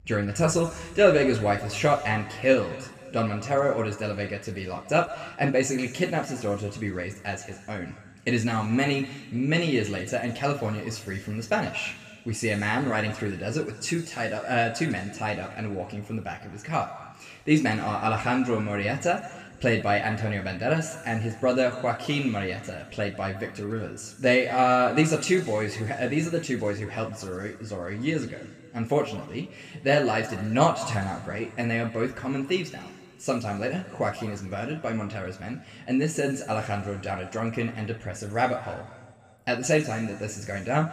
During the tussle, De La Vega's wife is shot and killed. Don Montero orders De La Vega to be locked up and basically kidnaps his daughter to be raised as his own. It is now many, many years later, and California is free from the Spanish. We see a man riding through the desert with two, tied up, uh, two men tied up and walking from the back of his cart. These men are Alejandro Morieta, played by Antonio Banderas, and his brother Joaquin Morieta, played by Victor Rivers. They are, these are two boys who, these are the two boys who helped Zorro years ago. Unfortunately, their lives did not turn out great, and they are both common thieves now. Sometime later, Joaquin is murdered by Montero's men, and this sends Alejandro down a drunken and depressive rabbit hole. At the same time that this is going down,